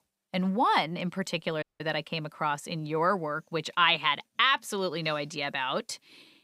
And one in particular that I came across in your work, which I had absolutely no idea about,